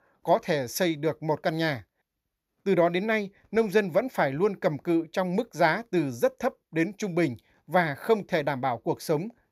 có thể xây được một căn nhà. Từ đó đến nay, nông dân vẫn phải luôn cầm cự trong mức giá từ rất thấp đến trung bình và không thể đảm bảo cuộc sống